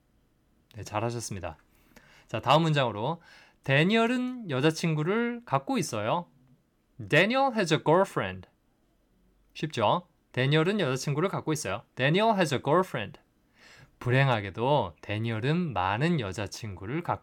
네, 잘하셨습니다. 자, 다음 문장으로. Daniel은 여자친구를 갖고 있어요. Daniel has a girlfriend. 쉽죠? Daniel은 여자친구를 갖고 있어요. Daniel has a girlfriend. 불행하게도 Daniel은 많은 여자친구를